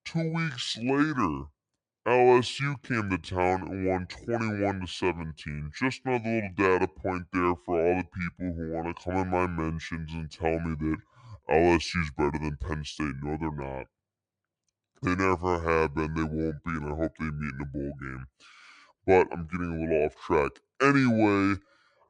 Two weeks later, LSU came to town and won 21 to 17. Just another little data point there for all the people who want to come in my mentions and tell me that LSU is better than Penn State. No, they're not. They never have been. They won't be. And I hope they meet in a bowl game. But I'm getting a little off track. Anyway,